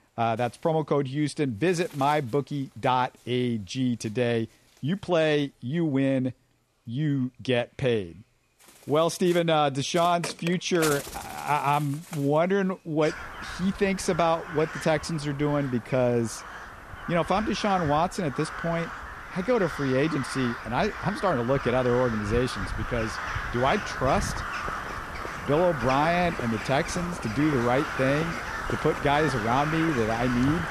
uh, that's promo code houston visit mybookie.ag today you play you win you get paid well stephen uh, deshaun's future I- i'm wondering what he thinks about what the texans are doing because you know if i'm deshaun watson at this point I go to free agency and I am starting to look at other organizations because do I trust Bill O'Brien and the Texans to do the right thing to put guys around me that I need